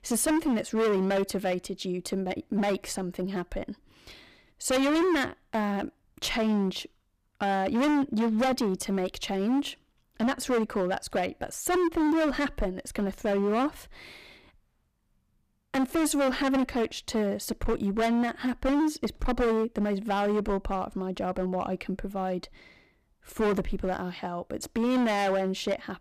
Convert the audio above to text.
So something that's really motivated you to make something happen. So you're in that uh, change. Uh, you're in. You're ready to make change, and that's really cool. That's great. But something will happen that's going to throw you off. And first of all, having a coach to support you when that happens is probably the most valuable part of my job and what I can provide. For the people that I help, it's being there when shit